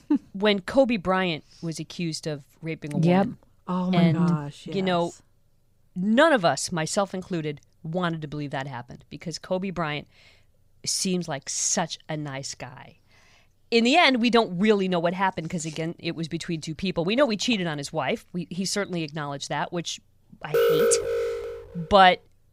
when Kobe Bryant was accused of raping a yep. woman oh my and, gosh yes. you know none of us myself included wanted to believe that happened because Kobe Bryant seems like such a nice guy in the end we don't really know what happened because again it was between two people we know we cheated on his wife we, he certainly acknowledged that which i hate but